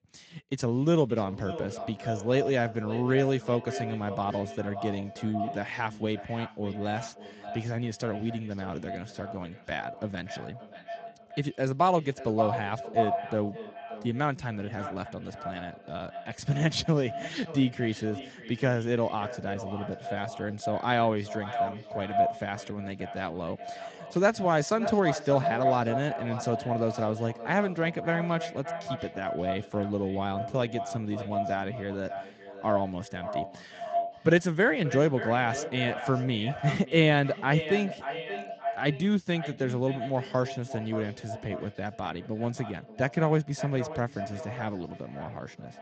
It's a little bit on purpose because lately I've been really focusing on my bottles that are getting to the halfway point or less because I need to start weeding them out, or they're going to start going bad eventually. If, as a bottle gets below half, it the the amount of time that it has left on this planet uh, exponentially decreases because it'll oxidize a little bit faster, and so I always drink them quite a bit faster when they get that low. So that's why SunTory still had a lot in it, and, and so it's one of those that I was like, I haven't drank it very much. Let's keep it that way for a little while until I get some of these ones out of here that are almost empty. But it's a very enjoyable glass, and for me, and I think i do think that there's a little bit more harshness than you would anticipate with that body but once again that could always be somebody's preferences to have a little bit more harshness